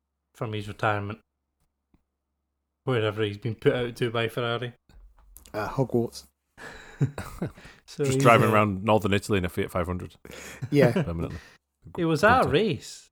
from his retirement. Wherever he's been put out to by Ferrari uh, Hogwarts. so Just driving uh, around northern Italy in a Fiat 500. Yeah. Remindly. It was our race